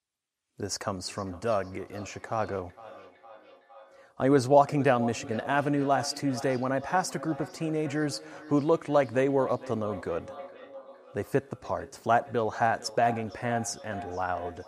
This comes from Doug in Chicago. I was walking down Michigan Avenue last Tuesday when I passed a group of teenagers who looked like they were up to no good. They fit the part flat bill hats, bagging pants, and loud.